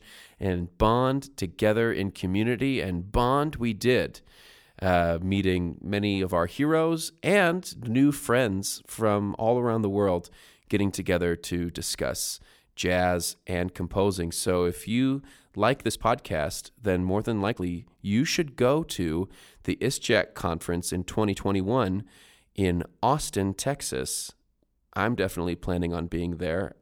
And bond together in community and bond we did, uh, meeting many of our heroes and new friends from all around the world, getting together to discuss jazz and composing. So if you like this podcast, then more than likely you should go to the Ischek Conference in 2021 in Austin, Texas. I'm definitely planning on being there.